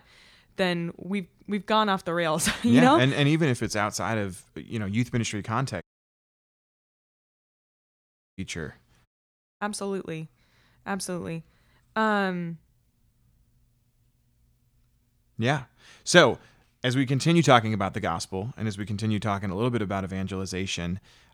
then we've, we've gone off the rails, you yeah, know? And, and even if it's outside of, you know, youth ministry context feature. absolutely. Absolutely. Um. Yeah. So as we continue talking about the gospel, and as we continue talking a little bit about evangelization,